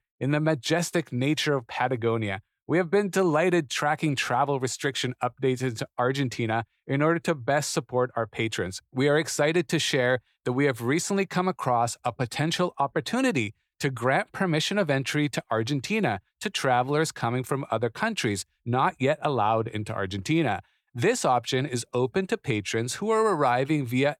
in the majestic nature of Patagonia. We have been delighted tracking travel restriction updates into Argentina in order to best support our patrons. We are excited to share that we have recently come across a potential opportunity to grant permission of entry to Argentina to travelers coming from other countries not yet allowed into Argentina. This option is open to patrons who are arriving via